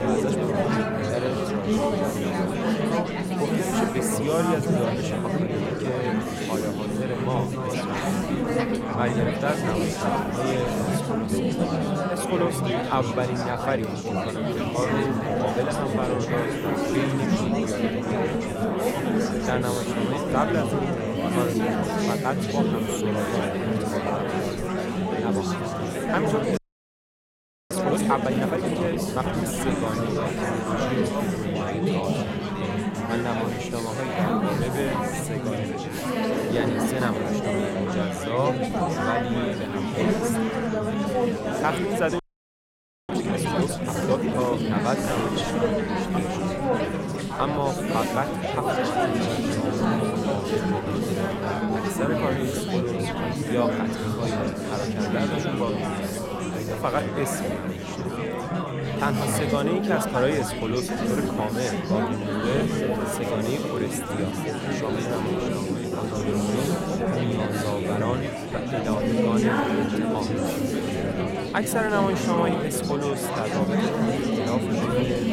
و ازش به عنوان پدر تراژدی یاد میکنن. گفته میشه بسیاری از دانش آکادمی که حال حاضر ما از تراجدی برگرفته از نمایشنامه های اسخولوسه. اسخولوس اولین نفری بود که کاراکترها رو مقابل هم قرار داد و بینشون دیالوگ برقرار کرد. در نمایشنامه قبل از اون کاراکترها فقط با همسرایان ارتباط برقرار میکردن نه با هم دیگه. همینطور اسخولوس اولین نفری بود که مفهوم سگانه یا تریلوژی رو به دنیای تئاتر آورد و نمایشنامه های در قالب سگانه نوشت. یعنی سه نمایشنامه مجزا ولی به هم پیوسته. تخمین زده میشه که اسخولوس 70 تا 90 نمایشنامه نوشته باشه اما فقط هفته از این نمایشنامه به طور کامل باقی موندن و اکثر کارهای اسخولوس یا قطعه هایی پراکنده ازشون باقی مونده یا فقط اسم نمایشنامه تنها سگانه ای که از کارهای اسخولوس به طور کامل باقی مونده سگانه ای هست که شامل نمایشنامه های آگاممنون، نیازاوران و الهگان انتقام میشه اکثر نمایشنامه های اسخولوس در رابطه با اختلاف بین